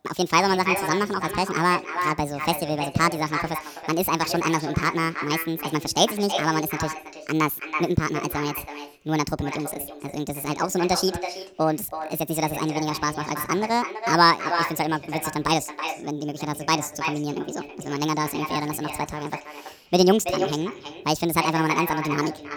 auf jeden Fall soll man Sachen zusammen machen, auch als Pärchen, aber gerade bei so Festivals, bei so Party-Sachen, auch Clubfest, man ist einfach schon anders mit dem Partner meistens. Also man verstellt sich nicht, aber man ist natürlich anders mit dem Partner, als wenn man jetzt nur in einer Truppe mit Jungs ist. Also das ist halt auch so ein Unterschied und es ist jetzt nicht so, dass das eine weniger Spaß macht als das andere, aber ich finde es halt immer witzig, dann beides wenn du die Möglichkeit hast, das beides zu kombinieren, irgendwie so. Dass wenn man länger da ist und irgendwie, ja, dann lass dann noch zwei Tage einfach mit den Jungs dran hängen. Weil ich finde, es hat einfach nochmal eine ganz andere Dynamik.